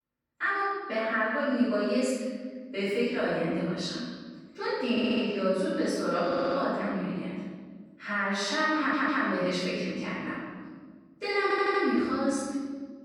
اما به هر حال می بایست به فکر آینده باشم چون دیر یا زود به سراغ آدم می آید. هر شب هم بهش فکر می کردم. دلم میخواست